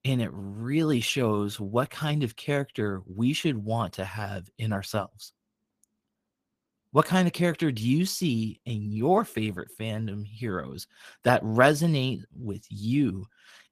and it really shows what kind of character we should want to have in ourselves. What kind of character do you see in your favorite fandom heroes that resonate with you